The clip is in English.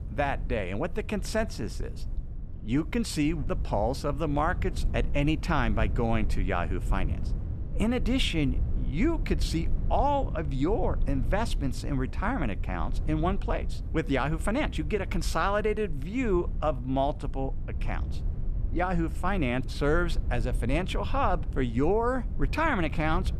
that day and what the consensus is. You can see the pulse of the markets at any time by going to Yahoo Finance. In addition, you could see all of your investments in retirement accounts in one place. With Yahoo Finance, you get a consolidated view of multiple accounts. Yahoo Finance serves as a financial hub for your retirement accounts,